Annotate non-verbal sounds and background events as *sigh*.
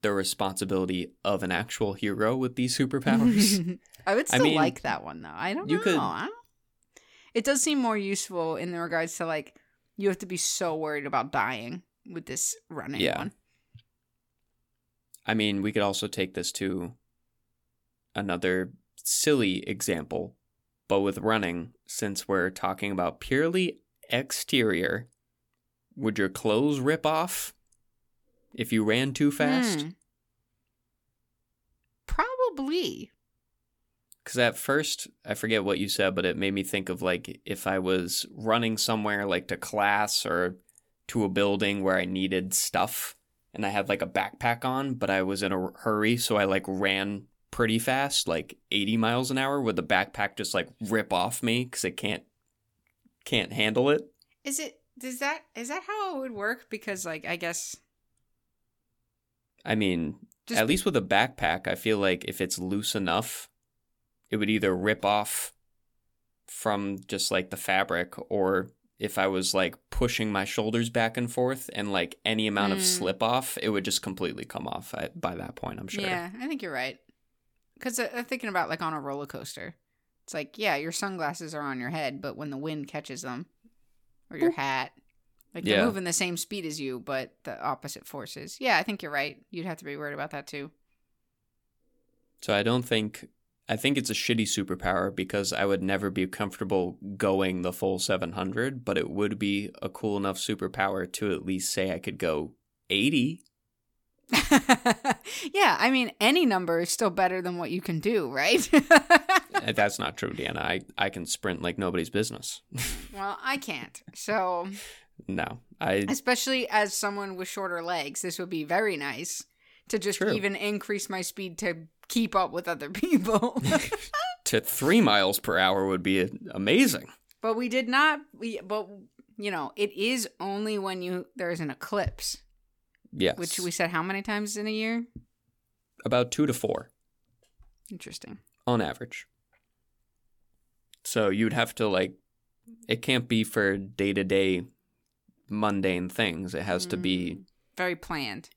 the responsibility of an actual hero with these superpowers. *laughs* I would still I mean, like that one though. I don't you know. Could, it does seem more useful in regards to like you have to be so worried about dying with this running yeah. one. I mean, we could also take this to another silly example but with running since we're talking about purely exterior would your clothes rip off if you ran too fast mm. probably cuz at first i forget what you said but it made me think of like if i was running somewhere like to class or to a building where i needed stuff and i had like a backpack on but i was in a hurry so i like ran pretty fast like 80 miles an hour with the backpack just like rip off me cuz it can't can't handle it Is it does that is that how it would work because like I guess I mean does at be... least with a backpack I feel like if it's loose enough it would either rip off from just like the fabric or if I was like pushing my shoulders back and forth and like any amount mm. of slip off it would just completely come off by that point I'm sure Yeah I think you're right cuz I'm uh, thinking about like on a roller coaster. It's like, yeah, your sunglasses are on your head, but when the wind catches them or your hat like yeah. they're moving the same speed as you, but the opposite forces. Yeah, I think you're right. You'd have to be worried about that too. So I don't think I think it's a shitty superpower because I would never be comfortable going the full 700, but it would be a cool enough superpower to at least say I could go 80. *laughs* yeah, I mean any number is still better than what you can do, right? *laughs* That's not true, Diana. I, I can sprint like nobody's business. Well, I can't. So *laughs* No. I Especially as someone with shorter legs, this would be very nice to just true. even increase my speed to keep up with other people. *laughs* *laughs* to 3 miles per hour would be amazing. But we did not we but you know, it is only when you there's an eclipse. Yes. Which we said how many times in a year? About two to four. Interesting. On average. So you'd have to, like, it can't be for day to day mundane things. It has mm-hmm. to be very planned.